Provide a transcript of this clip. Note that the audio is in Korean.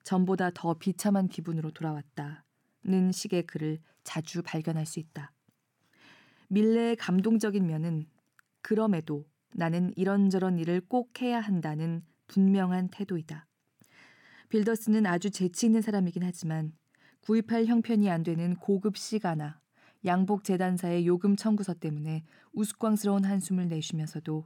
전보다 더 비참한 기분으로 돌아왔다는 식의 글을 자주 발견할 수 있다. 밀레의 감동적인 면은, 그럼에도 나는 이런저런 일을 꼭 해야 한다는 분명한 태도이다. 빌더스는 아주 재치있는 사람이긴 하지만, 구입할 형편이 안 되는 고급 시가나 양복 재단사의 요금 청구서 때문에 우스꽝스러운 한숨을 내쉬면서도